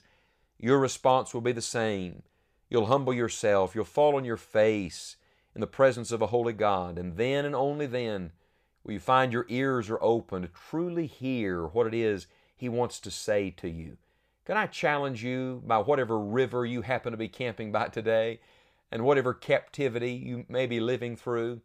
Your response will be the same. You'll humble yourself. You'll fall on your face in the presence of a holy God. And then and only then will you find your ears are open to truly hear what it is He wants to say to you. Can I challenge you, by whatever river you happen to be camping by today, and whatever captivity you may be living through,